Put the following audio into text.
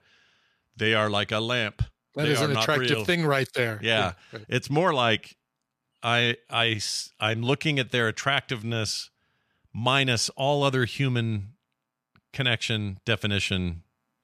they are like a lamp that they is an attractive real. thing right there yeah, yeah. Right. it's more like i am I, looking at their attractiveness minus all other human connection definition